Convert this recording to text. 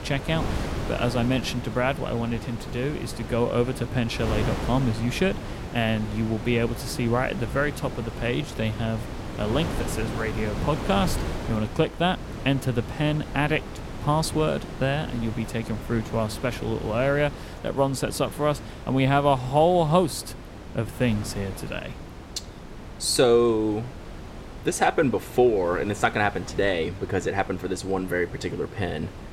checkout. But as I mentioned to Brad, what I wanted him to do is to go over to PenChalet.com, as you should. And you will be able to see right at the very top of the page, they have a link that says Radio Podcast. You want to click that, enter the Pen Addict. Password there, and you'll be taken through to our special little area that Ron sets up for us. And we have a whole host of things here today. So, this happened before, and it's not going to happen today because it happened for this one very particular pin.